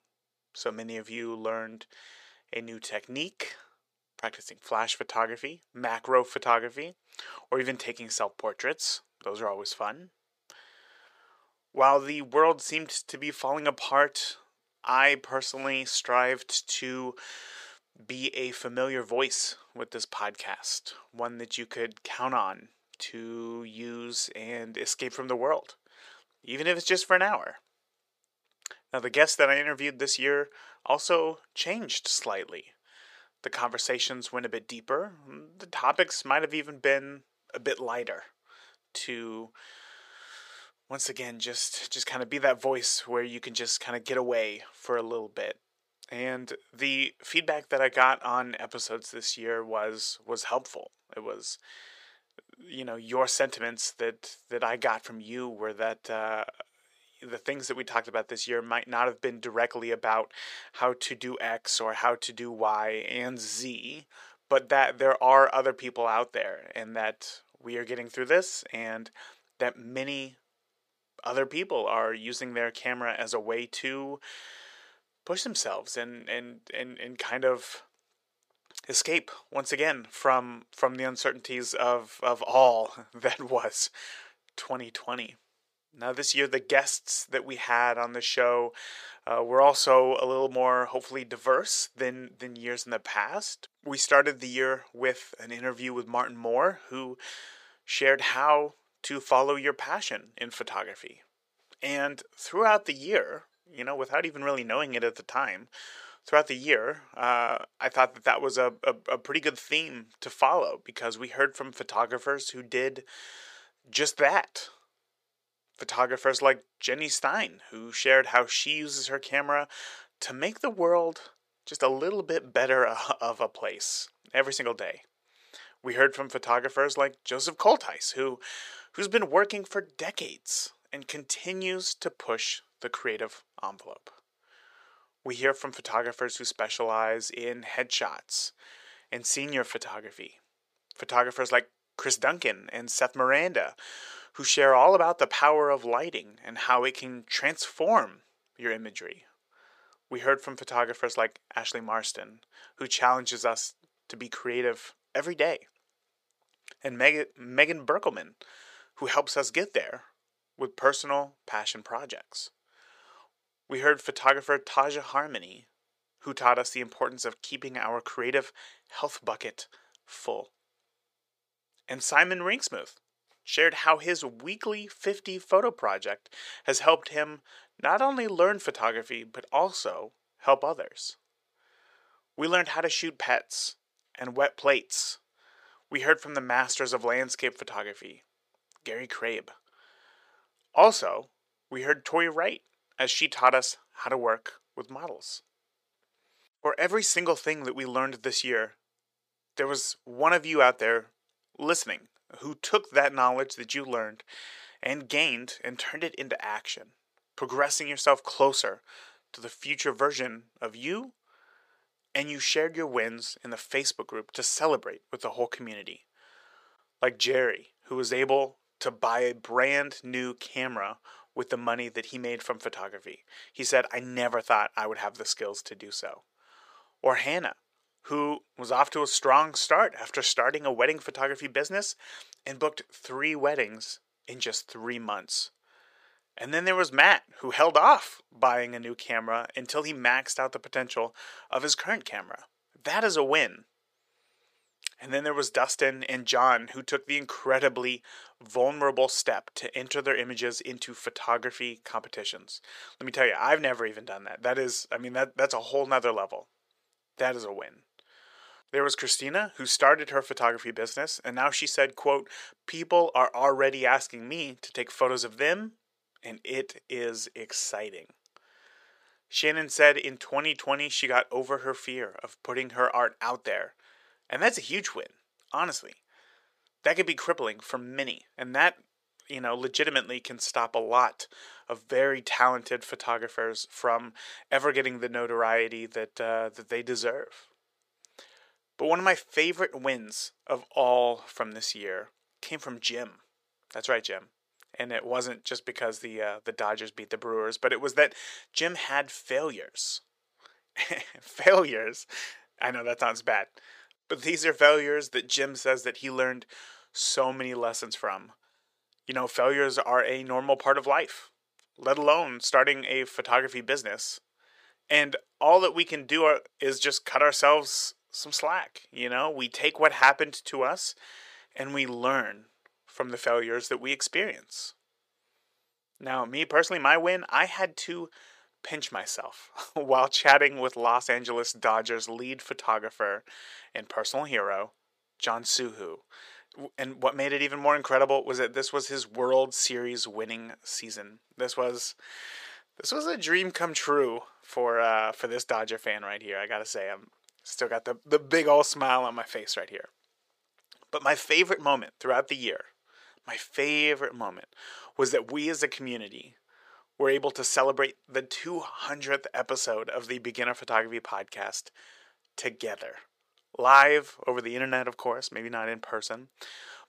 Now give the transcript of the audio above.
So many of you learned a new technique, practicing flash photography, macro photography, or even taking self portraits. Those are always fun. While the world seemed to be falling apart, I personally strived to be a familiar voice with this podcast, one that you could count on to use and escape from the world, even if it's just for an hour. Now the guests that I interviewed this year also changed slightly. The conversations went a bit deeper. The topics might have even been a bit lighter. To once again just just kind of be that voice where you can just kind of get away for a little bit. And the feedback that I got on episodes this year was was helpful. It was you know, your sentiments that, that I got from you were that uh, the things that we talked about this year might not have been directly about how to do X or how to do y and Z, but that there are other people out there and that we are getting through this and that many other people are using their camera as a way to push themselves and and, and, and kind of escape once again from from the uncertainties of, of all that was 2020. Now, this year, the guests that we had on the show uh, were also a little more, hopefully, diverse than, than years in the past. We started the year with an interview with Martin Moore, who shared how to follow your passion in photography. And throughout the year, you know, without even really knowing it at the time, throughout the year, uh, I thought that that was a, a, a pretty good theme to follow because we heard from photographers who did just that photographers like Jenny Stein who shared how she uses her camera to make the world just a little bit better of a place every single day. We heard from photographers like Joseph Kaltice who who's been working for decades and continues to push the creative envelope. We hear from photographers who specialize in headshots and senior photography. Photographers like Chris Duncan and Seth Miranda who share all about the power of lighting and how it can transform your imagery. We heard from photographers like Ashley Marston, who challenges us to be creative every day, and Megan Berkelman, who helps us get there with personal passion projects. We heard photographer Taja Harmony, who taught us the importance of keeping our creative health bucket full, and Simon Ringsmith Shared how his weekly 50 photo project has helped him not only learn photography, but also help others. We learned how to shoot pets and wet plates. We heard from the masters of landscape photography, Gary Crabe. Also, we heard toy Wright as she taught us how to work with models. For every single thing that we learned this year, there was one of you out there listening. Who took that knowledge that you learned and gained and turned it into action, progressing yourself closer to the future version of you? And you shared your wins in the Facebook group to celebrate with the whole community. Like Jerry, who was able to buy a brand new camera with the money that he made from photography. He said, I never thought I would have the skills to do so. Or Hannah. Who was off to a strong start after starting a wedding photography business and booked three weddings in just three months? And then there was Matt, who held off buying a new camera until he maxed out the potential of his current camera. That is a win. And then there was Dustin and John, who took the incredibly vulnerable step to enter their images into photography competitions. Let me tell you, I've never even done that. That is, I mean, that, that's a whole nother level. That is a win. There was Christina who started her photography business, and now she said quote, "People are already asking me to take photos of them, and it is exciting." Shannon said in 2020 she got over her fear of putting her art out there, and that's a huge win, honestly. that could be crippling for many, and that you know legitimately can stop a lot of very talented photographers from ever getting the notoriety that uh, that they deserve." But one of my favorite wins of all from this year came from Jim. That's right, Jim, and it wasn't just because the uh, the Dodgers beat the Brewers, but it was that Jim had failures. failures. I know that sounds bad, but these are failures that Jim says that he learned so many lessons from. You know, failures are a normal part of life, let alone starting a photography business, and all that we can do are, is just cut ourselves. Some slack you know we take what happened to us and we learn from the failures that we experience now me personally my win I had to pinch myself while chatting with Los Angeles Dodgers lead photographer and personal hero john suhu and what made it even more incredible was that this was his World Series winning season this was this was a dream come true for uh for this Dodger fan right here I gotta say I'm still got the the big old smile on my face right here. But my favorite moment throughout the year, my favorite moment was that we as a community were able to celebrate the 200th episode of the Beginner Photography podcast together. Live over the internet of course, maybe not in person,